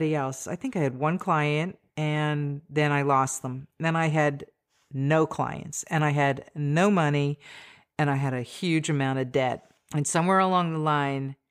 else, I think I had one client and then I lost them. And then I had no clients and I had no money and i had a huge amount of debt and somewhere along the line